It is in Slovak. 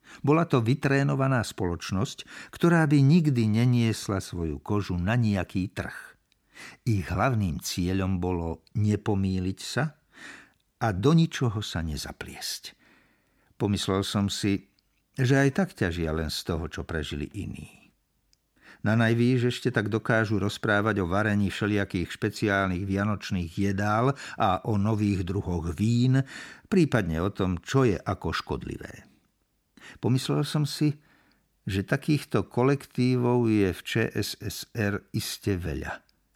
Bola to vytrénovaná spoločnosť, ktorá by nikdy neniesla svoju kožu na nejaký trh. Ich hlavným cieľom bolo nepomíliť sa a do ničoho sa nezapliesť. Pomyslel som si, že aj tak ťažia len z toho, čo prežili iní. Na ešte tak dokážu rozprávať o varení všelijakých špeciálnych vianočných jedál a o nových druhoch vín, prípadne o tom, čo je ako škodlivé. Pomyslel som si, že takýchto kolektívov je v ČSSR iste veľa.